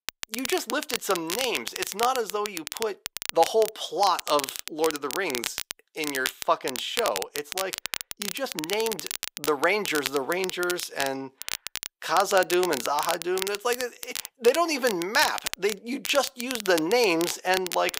you just lifted some names. It's not as though you put the whole plot of Lord of the Rings in your fucking show. It's like you just named the Rangers, the Rangers, and Kazadoom and Zaha Doom. like it, it, they don't even map. They, you just use the names and like